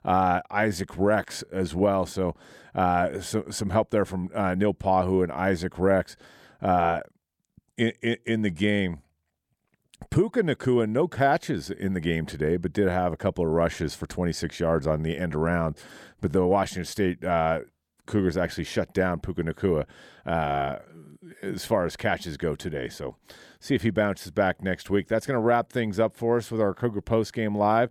Isaac Rex as well. So, uh, so some help there from uh, Neil Pahu and Isaac Rex uh, in, in the game. Puka Nakua, no catches in the game today, but did have a couple of rushes for 26 yards on the end around. But the Washington State uh, Cougars actually shut down Puka Nakua. as far as catches go today. So, see if he bounces back next week. That's going to wrap things up for us with our Cougar post-game live.